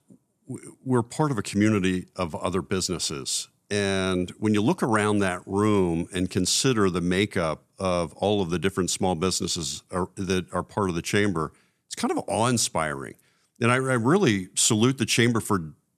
we're part of a community of other businesses, and when you look around that room and consider the makeup of all of the different small businesses are, that are part of the chamber, it's kind of awe-inspiring. And I, I really salute the chamber for